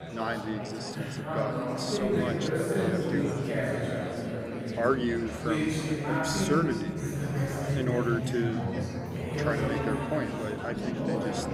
the existence of God so much that they have to argue from absurdity in order to try to make their point. But I think they just